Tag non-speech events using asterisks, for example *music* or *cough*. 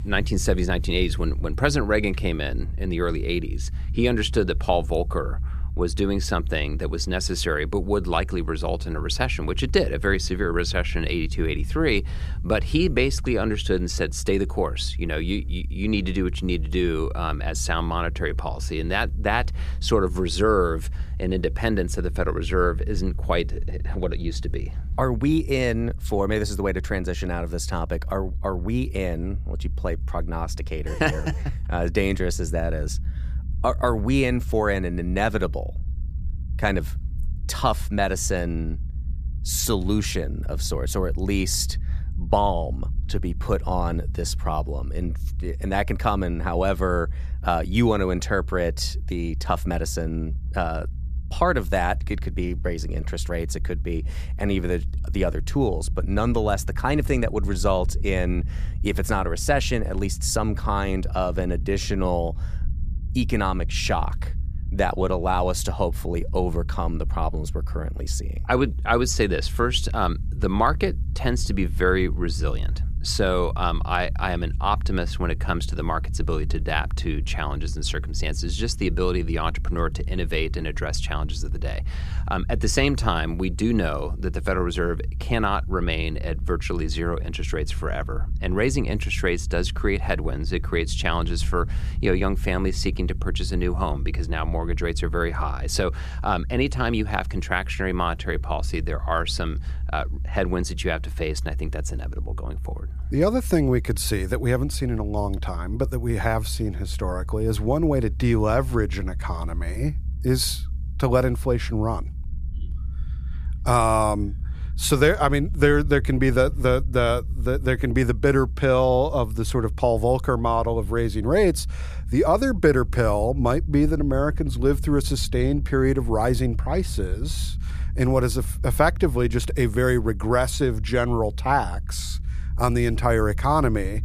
nineteen seventies, nineteen eighties, when President Reagan came in in the early eighties, he understood that Paul Volcker was doing something that was necessary but would likely result in a recession, which it did, a very severe recession in 82-83. But he basically understood and said, stay the course. You know, you you, you need to do what you need to do um, as sound monetary policy. And that that sort of reserve and independence of the Federal Reserve isn't quite what it used to be. Are we in for maybe this is the way to transition out of this topic, are are we in what you play prognosticator here, *laughs* uh, as dangerous as that is? Are, are we in for an, an inevitable kind of tough medicine solution of sorts, or at least balm to be put on this problem? And And that can come in however uh, you want to interpret the tough medicine uh, part of that. It could, could be raising interest rates, it could be any of the the other tools. But nonetheless, the kind of thing that would result in, if it's not a recession, at least some kind of an additional. Economic shock that would allow us to hopefully overcome the problems we're currently seeing? I would, I would say this. First, um, the market tends to be very resilient. So, um, I, I am an optimist when it comes to the market's ability to adapt to challenges and circumstances, just the ability of the entrepreneur to innovate and address challenges of the day. Um, at the same time, we do know that the Federal Reserve cannot remain at virtually zero interest rates forever. And raising interest rates does create headwinds. It creates challenges for you know, young families seeking to purchase a new home because now mortgage rates are very high. So, um, anytime you have contractionary monetary policy, there are some uh, headwinds that you have to face, and I think that's inevitable going forward. The other thing we could see that we haven't seen in a long time, but that we have seen historically, is one way to deleverage an economy is to let inflation run. Um, so there, I mean there there can be the, the the the there can be the bitter pill of the sort of Paul Volcker model of raising rates. The other bitter pill might be that Americans live through a sustained period of rising prices in what is eff- effectively just a very regressive general tax. On the entire economy,